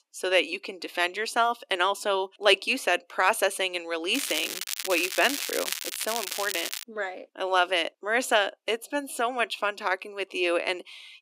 so that you can defend yourself. And also, like you said, processing and releasing what you've been through. It's so important. Right. I love it. Marissa, it's been so much fun talking with you and